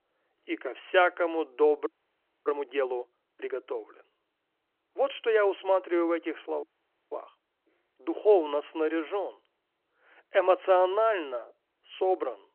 и ко всякому доброму делу приготовлен. Вот что я усматриваю в этих словах. Духовно снаряжен, эмоционально собран,